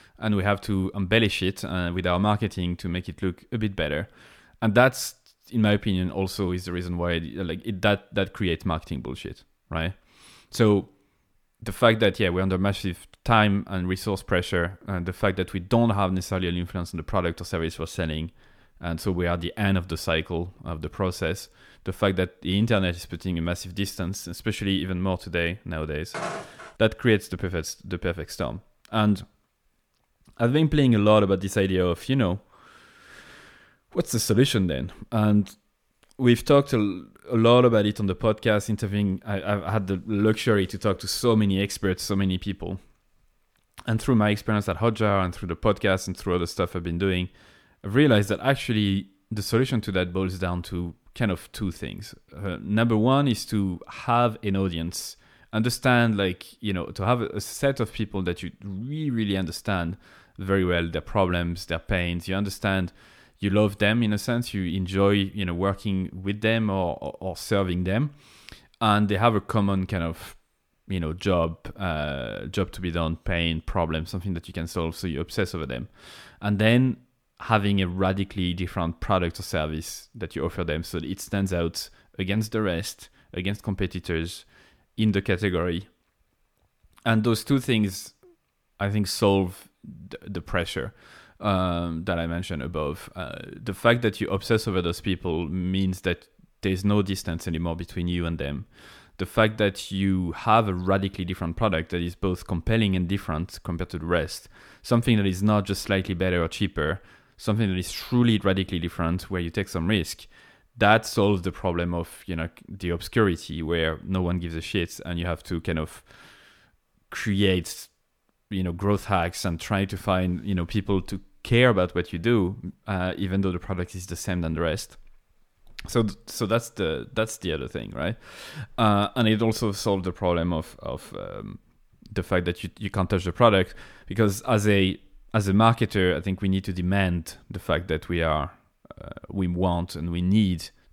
and we have to embellish it uh, with our marketing to make it look a bit better. And that's, in my opinion, also is the reason why, it, like it, that, that creates marketing bullshit, right? So. The fact that yeah we're under massive time and resource pressure and the fact that we don't have necessarily an influence on the product or service we're selling and so we are at the end of the cycle of the process the fact that the internet is putting a massive distance especially even more today nowadays that creates the perfect the perfect storm and i've been playing a lot about this idea of you know what's the solution then and We've talked a, l- a lot about it on the podcast. Interviewing, I- I've had the luxury to talk to so many experts, so many people. And through my experience at Hotjar and through the podcast and through other stuff I've been doing, I've realized that actually the solution to that boils down to kind of two things. Uh, number one is to have an audience, understand, like, you know, to have a, a set of people that you really, really understand very well their problems, their pains, you understand. You love them in a sense, you enjoy, you know, working with them or, or serving them and they have a common kind of, you know, job, uh, job to be done, pain, problem, something that you can solve. So you obsess over them and then having a radically different product or service that you offer them. So that it stands out against the rest, against competitors in the category. And those two things, I think, solve the pressure, um, that I mentioned above, uh, the fact that you obsess over those people means that there's no distance anymore between you and them. The fact that you have a radically different product that is both compelling and different compared to the rest, something that is not just slightly better or cheaper, something that is truly radically different where you take some risk, that solves the problem of you know the obscurity where no one gives a shit and you have to kind of create you know growth hacks and try to find you know people to care about what you do uh, even though the product is the same than the rest so th- so that's the that's the other thing right uh, and it also solved the problem of of um, the fact that you, you can't touch the product because as a as a marketer i think we need to demand the fact that we are uh, we want and we need